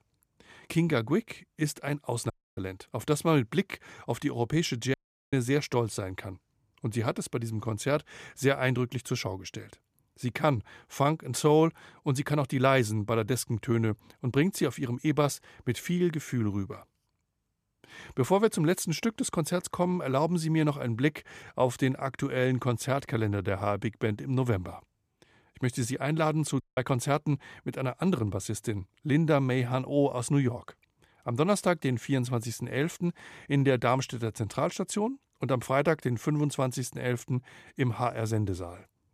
Kinga Gwick ist ein Ausnahmetalent, auf das man mit Blick auf die europäische Jazzszene sehr stolz sein kann. Und sie hat es bei diesem Konzert sehr eindrücklich zur Schau gestellt. Sie kann Funk und Soul und sie kann auch die leisen balladesken Töne und bringt sie auf ihrem E-Bass mit viel Gefühl rüber. Bevor wir zum letzten Stück des Konzerts kommen, erlauben Sie mir noch einen Blick auf den aktuellen Konzertkalender der H. Big Band im November möchte Sie einladen zu zwei Konzerten mit einer anderen Bassistin, Linda Mayhan O. aus New York. Am Donnerstag, den 24.11., in der Darmstädter Zentralstation und am Freitag, den 25.11., im HR-Sendesaal.